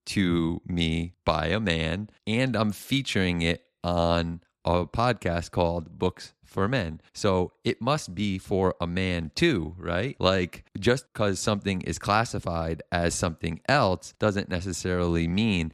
to me by a man, and I'm featuring it on a podcast called Books for Men. So it must be for a man too, right? Like just cuz something is classified as something else doesn't necessarily mean